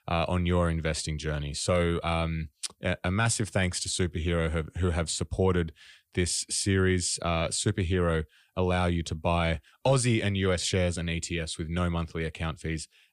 uh, on your investing journey so um, a, a massive thanks to superhero who have, who have supported this series uh, superhero Allow you to buy Aussie and US shares and ETS with no monthly account fees.